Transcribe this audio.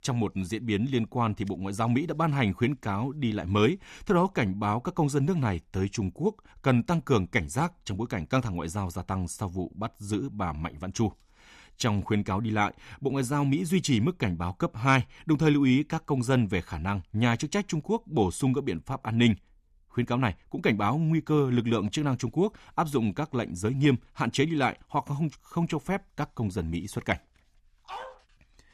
Trong một diễn biến liên quan thì Bộ Ngoại giao Mỹ đã ban hành khuyến cáo đi lại mới, theo đó cảnh báo các công dân nước này tới Trung Quốc cần tăng cường cảnh giác trong bối cảnh căng thẳng ngoại giao gia tăng sau vụ bắt giữ bà Mạnh Vãn Chu. Trong khuyến cáo đi lại, Bộ Ngoại giao Mỹ duy trì mức cảnh báo cấp 2, đồng thời lưu ý các công dân về khả năng nhà chức trách Trung Quốc bổ sung các biện pháp an ninh. Khuyến cáo này cũng cảnh báo nguy cơ lực lượng chức năng Trung Quốc áp dụng các lệnh giới nghiêm, hạn chế đi lại hoặc không, không cho phép các công dân Mỹ xuất cảnh.